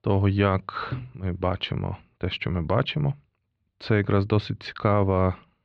того, як ми бачимо те, що ми бачимо. Це якраз досить цікава